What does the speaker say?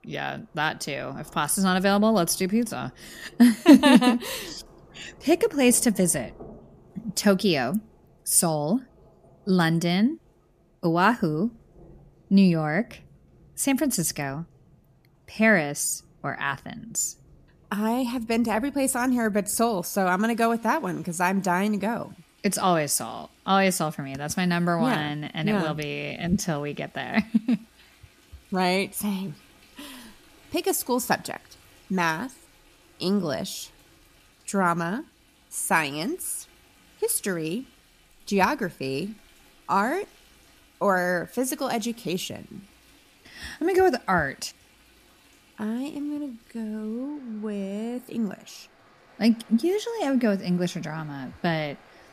yeah, that too. If pasta's not available, let's do pizza. pick a place to visit Tokyo. Seoul, London, Oahu, New York, San Francisco, Paris, or Athens? I have been to every place on here but Seoul, so I'm going to go with that one because I'm dying to go. It's always Seoul, always Seoul for me. That's my number one, yeah. and yeah. it will be until we get there. right? Same. Pick a school subject math, English, drama, science, history. Geography, art, or physical education. I'm gonna go with art. I am gonna go with English. Like usually, I would go with English or drama. But